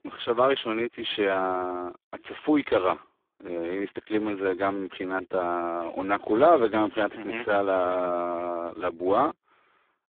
מחשבה ראשונית היא שהצפוי קרה, אם מסתכלים על זה גם מבחינת העונה כולה וגם מבחינת הכניסה לבועה,